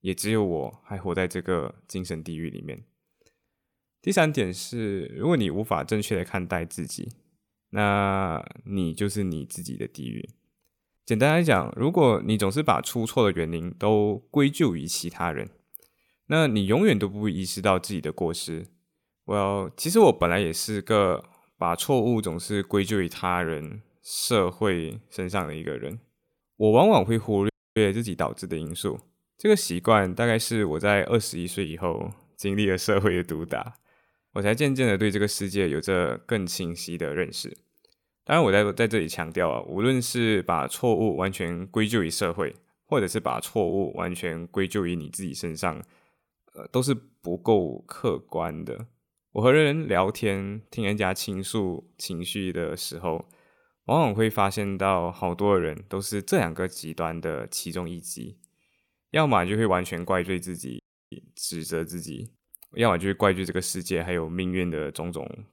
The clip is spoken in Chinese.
也只有我还活在这个精神地狱里面。第三点是，如果你无法正确的看待自己，那你就是你自己的地狱。简单来讲，如果你总是把出错的原因都归咎于其他人，那你永远都不会意,意识到自己的过失。well 其实我本来也是个把错误总是归咎于他人、社会身上的一个人，我往往会忽略自己导致的因素。这个习惯大概是我在二十一岁以后经历了社会的毒打，我才渐渐的对这个世界有着更清晰的认识。当然，我在在这里强调啊，无论是把错误完全归咎于社会，或者是把错误完全归咎于你自己身上，呃，都是不够客观的。我和人聊天，听人家倾诉情绪的时候，往往会发现到，好多人都是这两个极端的其中一极，要么就会完全怪罪自己，指责自己；，要么就会怪罪这个世界，还有命运的种种